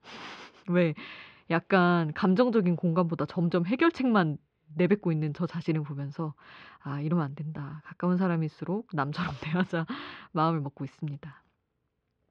왜, 약간, 감정적인 공간보다 점점 해결책만 내뱉고 있는 저 자신을 보면서, 아, 이러면 안 된다. 가까운 사람일수록 남처럼 대하자 마음을 먹고 있습니다.